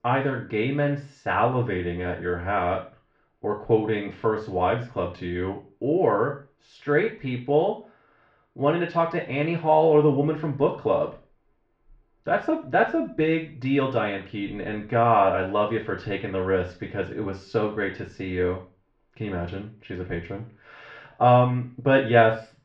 Either gay men salivating at your hat, or quoting First Wives Club to you, or straight people wanting to talk to Annie Hall or the woman from Book Club. That's a, that's a big deal, Diane Keaton. And God, I love you for taking the risk because it was so great to see you. Can you imagine? She's a patron. Um, but yes,